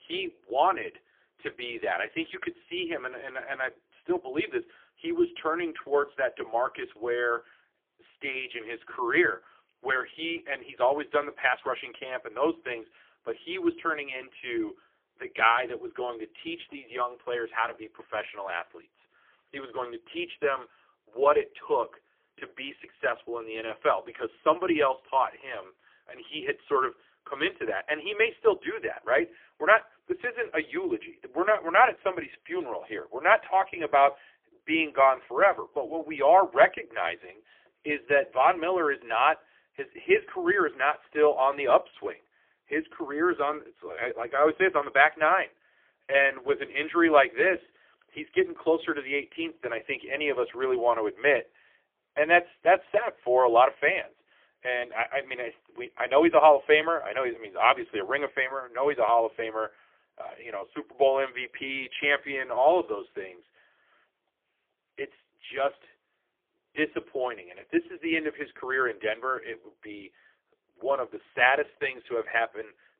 he wanted to be that I think you could see him and and, and I still believe this. He was turning towards that DeMarcus Ware stage in his career where he, and he's always done the pass rushing camp and those things, but he was turning into the guy that was going to teach these young players how to be professional athletes. He was going to teach them what it took to be successful in the NFL because somebody else taught him and he had sort of come into that. And he may still do that, right? We're not, this isn't a eulogy. We're not, we're not at somebody's funeral here. We're not talking about being gone forever but what we are recognizing is that von miller is not his his career is not still on the upswing his career is on it's like, like i always say it's on the back nine and with an injury like this he's getting closer to the 18th than i think any of us really want to admit and that's that's sad for a lot of fans and i, I mean i we i know he's a hall of famer i know he I means obviously a ring of famer no he's a hall of famer uh, you know super bowl mvp champion all of those things it's just disappointing. And if this is the end of his career in Denver, it would be one of the saddest things to have happened